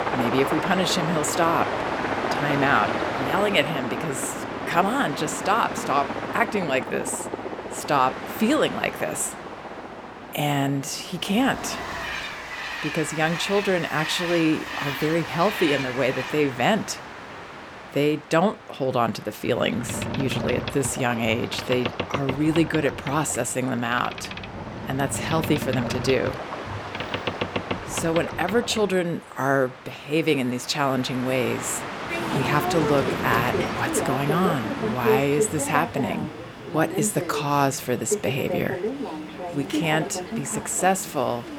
Maybe if we punish him, he'll stop. Time out, yelling at him because come on, just stop. Stop acting like this. Stop feeling like this. And he can't because young children actually are very healthy in the way that they vent. They don't hold on to the feelings usually at this young age. They are really good at processing them out, and that's healthy for them to do. So, whenever children are behaving in these challenging ways, we have to look at what's going on. Why is this happening? What is the cause for this behavior? We can't be successful